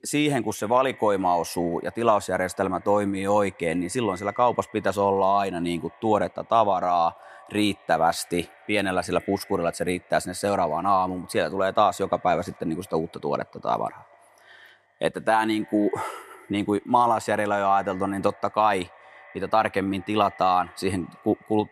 siihen, kun se valikoima osuu ja tilausjärjestelmä toimii oikein, niin silloin siellä kaupassa pitäisi olla aina niin tuoretta tavaraa riittävästi pienellä sillä puskurilla, että se riittää sinne seuraavaan aamuun, mutta siellä tulee taas joka päivä sitten niin kuin sitä uutta tuoretta tavaraa. Että tämä niin kuin, niin kuin maalaisjärjellä on jo ajateltu, niin totta kai. Mitä tarkemmin tilataan siihen